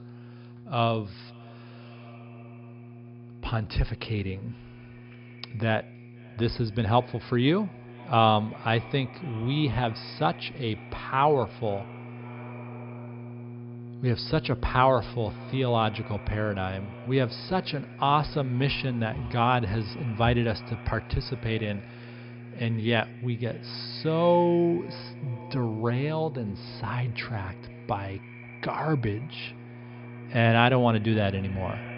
of pontificating that this has been helpful for you um, i think we have such a powerful we have such a powerful theological paradigm. We have such an awesome mission that God has invited us to participate in. And yet we get so derailed and sidetracked by garbage. And I don't want to do that anymore.